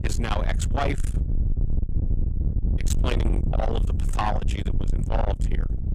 his now ex wife. Explaining all of the pathology that was involved here.